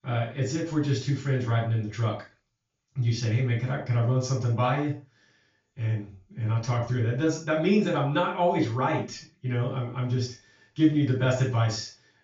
uh, as if we're just two friends riding in the truck and you say hey man could I, could I run something by you and and I'll talk through it that does that means that I'm not always right you know I'm, I'm just giving you the best advice